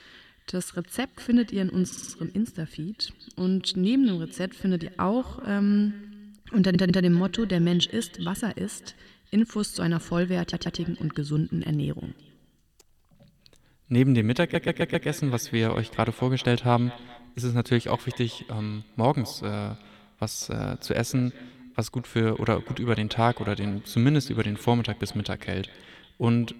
Das Rezept findet ihr in unserem Instafeed und neben dem Rezept findet ihr auch ähm, unter dem Motto Der Mensch isst, Wasser isst, Infos zu einer vollwertigen und gesunden Ernährung. Neben dem Mittagessen, was wir euch gerade vorgestellt haben, ist es natürlich auch wichtig, ähm, morgens äh, was äh, zu essen, was gut, für, oder gut über den Tag oder den, zumindest über den Vormittag bis Mittag hält. Und